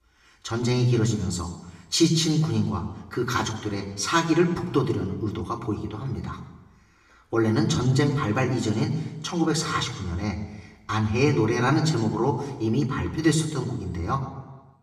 전쟁이 길어지면서. 지친 군인과 그 가족들의 사기를 북돋으려는 의도가 보이기도 합니다. 원래는 전쟁 발발 이전인 1949년에 안해의 노래라는 제목으로 이미 발표됐었던 곡인데요.